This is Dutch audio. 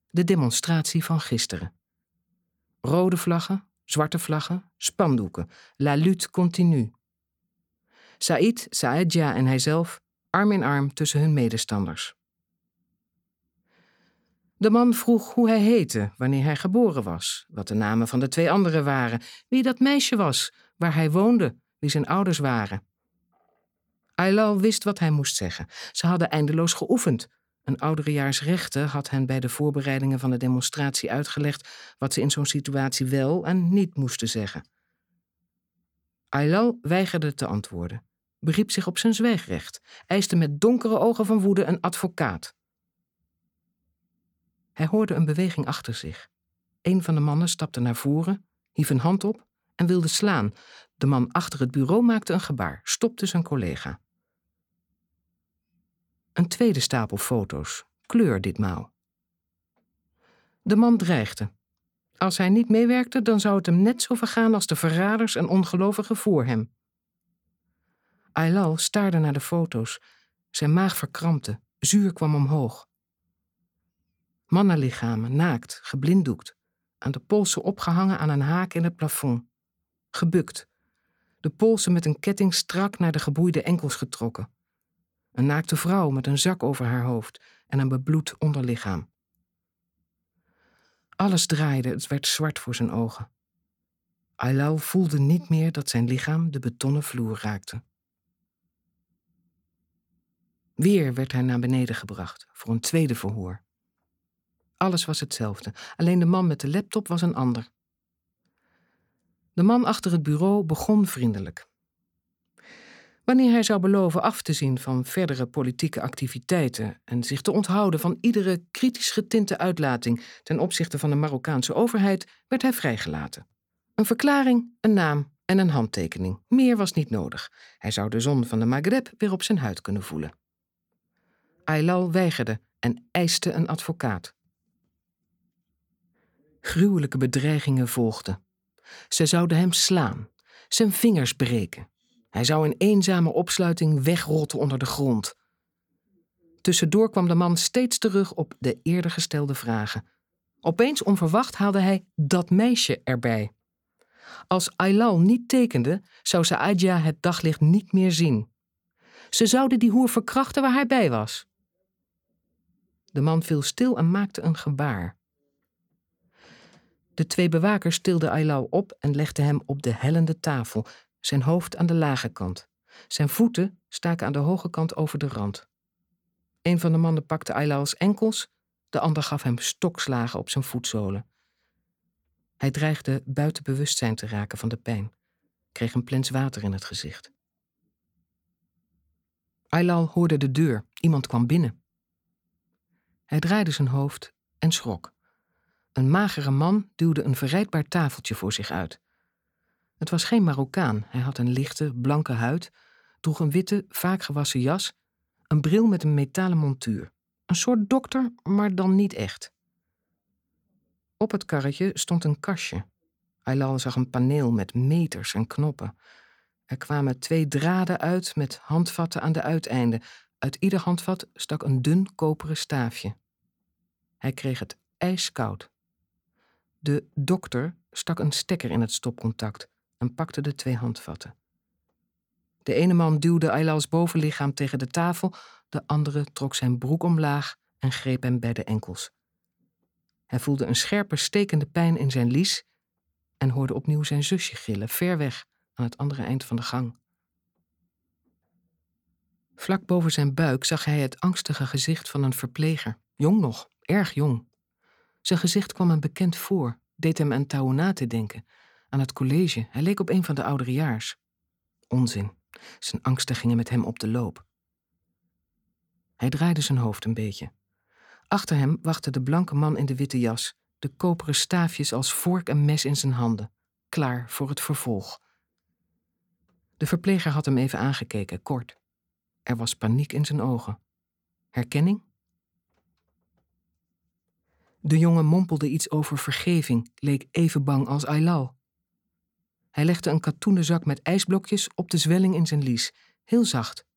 De demonstratie van gisteren: rode vlaggen, zwarte vlaggen, spandoeken. La lutte continu. Said, Saedja en hijzelf, arm in arm tussen hun medestanders. De man vroeg hoe hij heette, wanneer hij geboren was, wat de namen van de twee anderen waren, wie dat meisje was, waar hij woonde, wie zijn ouders waren. Aylaw wist wat hij moest zeggen. Ze hadden eindeloos geoefend. Een ouderejaarsrechter had hen bij de voorbereidingen van de demonstratie uitgelegd wat ze in zo'n situatie wel en niet moesten zeggen. Aylaw weigerde te antwoorden beriep zich op zijn zwijgrecht, eiste met donkere ogen van woede een advocaat. Hij hoorde een beweging achter zich. Een van de mannen stapte naar voren, hief een hand op en wilde slaan. De man achter het bureau maakte een gebaar, stopte zijn collega. Een tweede stapel foto's, kleur ditmaal. De man dreigde. Als hij niet meewerkte, dan zou het hem net zo vergaan als de verraders en ongelovigen voor hem. Aylal staarde naar de foto's. Zijn maag verkrampte. Zuur kwam omhoog. Mannenlichamen, naakt, geblinddoekt. Aan de polsen opgehangen aan een haak in het plafond. Gebukt. De polsen met een ketting strak naar de geboeide enkels getrokken. Een naakte vrouw met een zak over haar hoofd en een bebloed onderlichaam. Alles draaide, het werd zwart voor zijn ogen. Aylal voelde niet meer dat zijn lichaam de betonnen vloer raakte. Weer werd hij naar beneden gebracht voor een tweede verhoor. Alles was hetzelfde, alleen de man met de laptop was een ander. De man achter het bureau begon vriendelijk. Wanneer hij zou beloven af te zien van verdere politieke activiteiten en zich te onthouden van iedere kritisch getinte uitlating ten opzichte van de Marokkaanse overheid, werd hij vrijgelaten. Een verklaring, een naam en een handtekening meer was niet nodig. Hij zou de zon van de Maghreb weer op zijn huid kunnen voelen. Ailal weigerde en eiste een advocaat. Gruwelijke bedreigingen volgden. Ze zouden hem slaan, zijn vingers breken. Hij zou in een eenzame opsluiting wegrotten onder de grond. Tussendoor kwam de man steeds terug op de eerder gestelde vragen. Opeens onverwacht haalde hij dat meisje erbij. Als Ailal niet tekende, zou Saadia het daglicht niet meer zien. Ze zouden die hoer verkrachten waar hij bij was. De man viel stil en maakte een gebaar. De twee bewakers tilden Ailal op en legden hem op de hellende tafel, zijn hoofd aan de lage kant. Zijn voeten staken aan de hoge kant over de rand. Een van de mannen pakte Ailal's enkels, de ander gaf hem stokslagen op zijn voetzolen. Hij dreigde buiten bewustzijn te raken van de pijn, Ik kreeg een plens water in het gezicht. Ailal hoorde de deur, iemand kwam binnen. Hij draaide zijn hoofd en schrok. Een magere man duwde een verrijdbaar tafeltje voor zich uit. Het was geen Marokkaan. Hij had een lichte, blanke huid. droeg een witte, vaak gewassen jas. een bril met een metalen montuur. Een soort dokter, maar dan niet echt. Op het karretje stond een kastje. Aylal zag een paneel met meters en knoppen. Er kwamen twee draden uit met handvatten aan de uiteinden. Uit ieder handvat stak een dun koperen staafje. Hij kreeg het ijskoud. De dokter stak een stekker in het stopcontact en pakte de twee handvatten. De ene man duwde Ayla's bovenlichaam tegen de tafel. De andere trok zijn broek omlaag en greep hem bij de enkels. Hij voelde een scherpe stekende pijn in zijn lies en hoorde opnieuw zijn zusje gillen, ver weg, aan het andere eind van de gang. Vlak boven zijn buik zag hij het angstige gezicht van een verpleger. Jong nog, erg jong. Zijn gezicht kwam hem bekend voor, deed hem aan Taonate denken. Aan het college, hij leek op een van de oudere jaars. Onzin. Zijn angsten gingen met hem op de loop. Hij draaide zijn hoofd een beetje. Achter hem wachtte de blanke man in de witte jas, de koperen staafjes als vork en mes in zijn handen, klaar voor het vervolg. De verpleger had hem even aangekeken, kort. Er was paniek in zijn ogen. Herkenning? De jongen mompelde iets over vergeving, leek even bang als Ailal. Hij legde een katoenen zak met ijsblokjes op de zwelling in zijn lies, heel zacht,